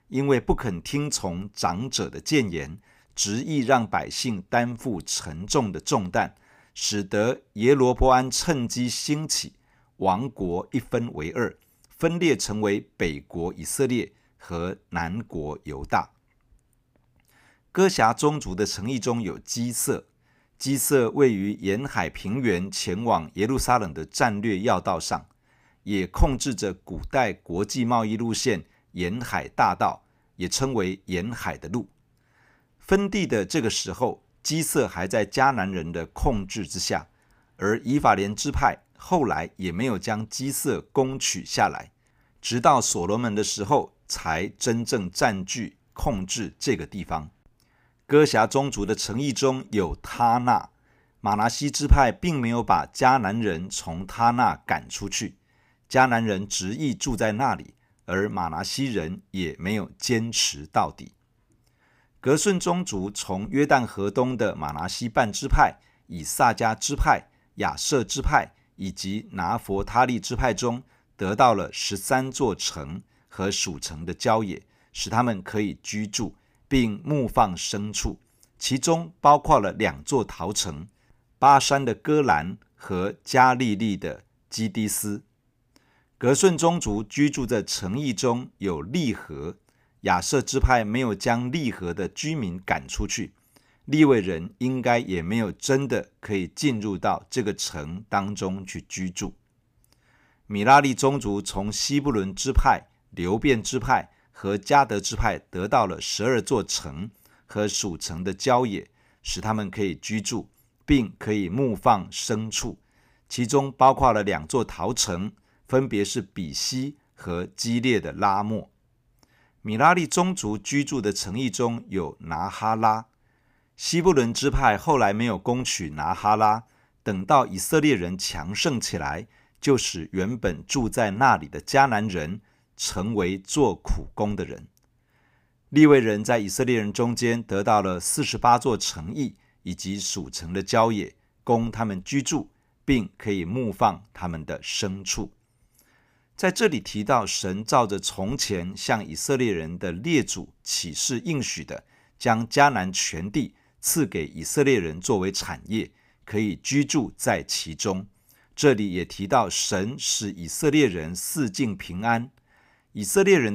因为不肯听从长者的谏言，执意让百姓担负沉重的重担，使得耶罗波安趁机兴起，王国一分为二，分裂成为北国以色列和南国犹大。哥峡宗族的成邑中有基色，基色位于沿海平原前往耶路撒冷的战略要道上，也控制着古代国际贸易路线。沿海大道也称为沿海的路。分地的这个时候，基色还在迦南人的控制之下，而以法莲支派后来也没有将基色攻取下来，直到所罗门的时候才真正占据控制这个地方。哥侠宗族的诚意中有他那，马拿西支派并没有把迦南人从他那赶出去，迦南人执意住在那里。而马拿西人也没有坚持到底。格顺宗族从约旦河东的马拿西半支派、以萨迦支派、亚瑟支派以及拿佛他利支派中得到了十三座城和属城的郊野，使他们可以居住并牧放牲畜，其中包括了两座逃城：巴山的戈兰和加利利的基低斯。格顺宗族居住在城邑中，有利荷亚瑟支派没有将利荷的居民赶出去，利位人应该也没有真的可以进入到这个城当中去居住。米拉利宗族从西布伦支派、流变支派和加德支派得到了十二座城和属城的郊野，使他们可以居住，并可以牧放牲畜，其中包括了两座陶城。分别是比西和激烈的拉莫。米拉利宗族居住的城邑中有拿哈拉。西布伦支派后来没有攻取拿哈拉，等到以色列人强盛起来，就使原本住在那里的迦南人成为做苦工的人。利未人在以色列人中间得到了四十八座城邑以及属城的郊野，供他们居住，并可以牧放他们的牲畜。在这里提到，神照着从前向以色列人的列祖起誓应许的，将迦南全地赐给以色列人作为产业，可以居住在其中。这里也提到，神使以色列人四境平安，以色列人